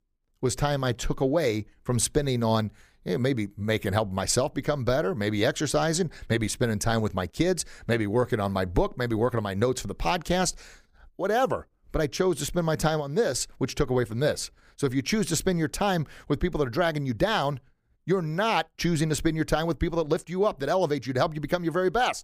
was time I took away from spending on. Yeah, maybe making help myself become better, maybe exercising, maybe spending time with my kids, maybe working on my book, maybe working on my notes for the podcast, whatever. But I chose to spend my time on this, which took away from this. So if you choose to spend your time with people that are dragging you down, you're not choosing to spend your time with people that lift you up, that elevate you, to help you become your very